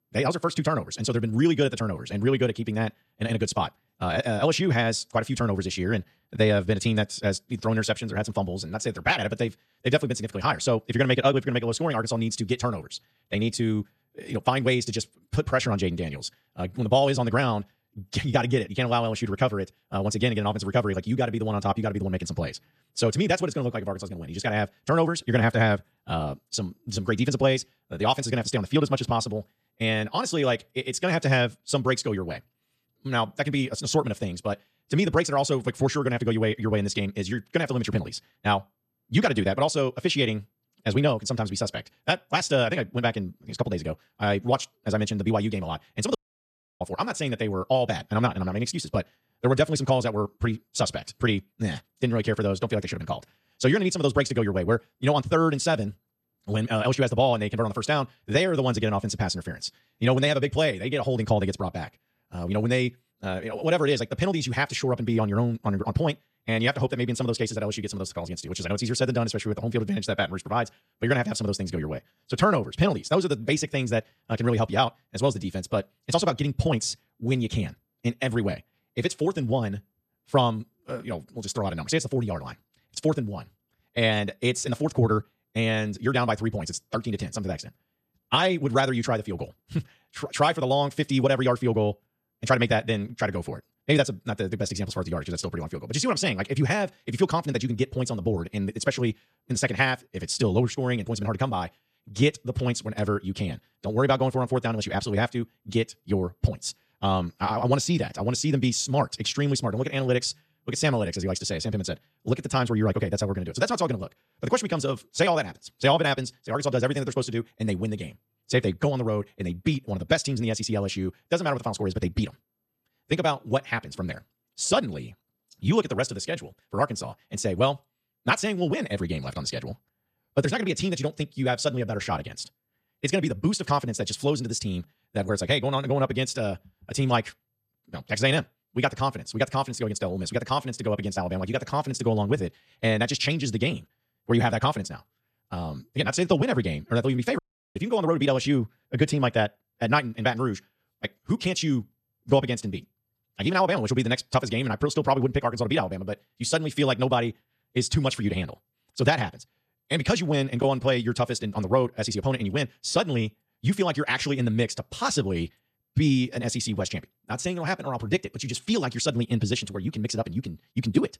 they, that was their first two turnovers, and so they've been really good at the turnovers and really good at keeping that in, in a good spot. Uh, LSU has quite a few turnovers this year, and. They have been a team that has either thrown interceptions or had some fumbles, and not to say that they're bad at it, but they've they've definitely been significantly higher. So if you're going to make it ugly, if you're going to make it low scoring, Arkansas needs to get turnovers. They need to, you know, find ways to just put pressure on Jaden Daniels uh, when the ball is on the ground. You got to get it. You can't allow LSU to recover it uh, once again and get an offensive recovery. Like you got to be the one on top. You got to be the one making some plays. So to me, that's what it's going to look like if Arkansas is going to win. You just got to have turnovers. You're going to have to have uh, some some great defensive plays. Uh, the offense is going to have to stay on the field as much as possible. And honestly, like it, it's going to have to have some breaks go your way. Now that can be an assortment of things, but to me, the breaks that are also like for sure are going to have to go your way your way in this game is you're going to have to limit your penalties. Now, you got to do that, but also officiating as we know, can sometimes be suspect. That last, uh, I think I went back in, I think it was a couple days ago, I watched, as I mentioned, the BYU game a lot, and some of those called for, I'm not saying that they were all bad, and I'm not, and I'm not making excuses, but there were definitely some calls that were pretty suspect, pretty, nah, eh, didn't really care for those, don't feel like they should have been called. So you're going to need some of those breaks to go your way, where, you know, on third and seven, when uh, LSU has the ball and they convert on the first down, they are the ones that get an offensive pass interference. You know when they have a big play, they get a holding call that gets brought back. Uh, you know when they, uh, you know whatever it is, like the penalties, you have to shore up and be on your own on on point, and you have to hope that maybe in some of those cases that LSU get some of those calls against you. Which is I know it's easier said than done, especially with the home field advantage that Baton Rouge provides. But you're going to have to have some of those things go your way. So turnovers, penalties, those are the basic things that uh, can really help you out as well as the defense, but. It's also about getting points when you can in every way. If it's fourth and one from, uh, you know, we'll just throw out a number. Say it's the 40 yard line. It's fourth and one, and it's in the fourth quarter, and you're down by three points. It's 13 to 10, something to that extent. I would rather you try the field goal. try, try for the long 50, whatever yard field goal and try to make that, then try to go for it. Maybe that's a not the, the best example as far as the yard, because that's still a pretty long field goal. But you see what I'm saying? Like, if you have if you feel confident that you can get points on the board, and especially in the second half, if it's still lower scoring and points have been hard to come by, get the points whenever you can. Don't worry about going four on fourth down unless you absolutely have to. Get your points. Um, I, I want to see that. I want to see them be smart, extremely smart. Don't look at analytics. Look at Sam analytics, as he likes to say, as Sam Pimmons said look at the times where you're like okay that's how we're going to do it so that's how it's all going to look but the question becomes of say all that happens say all of it happens say Arkansas does everything that they're supposed to do and they win the game say if they go on the road and they beat one of the best teams in the SEC LSU doesn't matter what the final score is but they beat them think about what happens from there suddenly you look at the rest of the schedule for Arkansas and say well not saying we'll win every game left on the schedule but there's not going to be a team that you don't think you have suddenly a better shot against. It's going to be the boost of confidence that just flows into this team, that where it's like, hey, going on, going up against uh, a team like you know, Texas A&M, we got the confidence. We got the confidence to go against Della Ole Miss. We got the confidence to go up against Alabama. Like you got the confidence to go along with it, and that just changes the game, where you have that confidence now um again not to say that they'll win every game or that they'll even be favored but if you can go on the road to beat lsu a good team like that at night in, in baton rouge like who can't you go up against and beat like even alabama which will be the next toughest game and i pro- still probably wouldn't pick arkansas to beat alabama but you suddenly feel like nobody is too much for you to handle so that happens and because you win and go on and play your toughest and on the road sec opponent and you win suddenly you feel like you're actually in the mix to possibly be an sec west champion not saying it'll happen or i'll predict it but you just feel like you're suddenly in position to where you can mix it up and you can you can do it